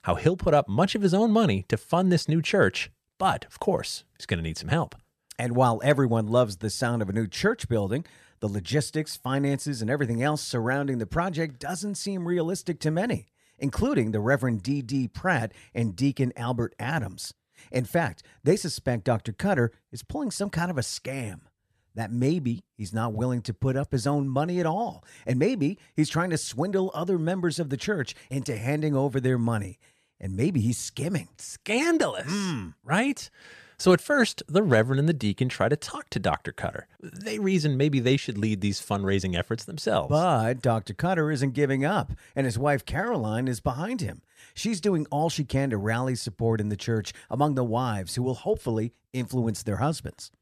how he'll put up much of his own money to fund this new church, but of course, he's going to need some help. And while everyone loves the sound of a new church building, the logistics, finances, and everything else surrounding the project doesn't seem realistic to many, including the Reverend D.D. D. Pratt and Deacon Albert Adams. In fact, they suspect Dr. Cutter is pulling some kind of a scam. That maybe he's not willing to put up his own money at all. And maybe he's trying to swindle other members of the church into handing over their money. And maybe he's skimming. Scandalous! Mm, right? So, at first, the Reverend and the Deacon try to talk to Dr. Cutter. They reason maybe they should lead these fundraising efforts themselves. But Dr. Cutter isn't giving up, and his wife Caroline is behind him. She's doing all she can to rally support in the church among the wives who will hopefully influence their husbands.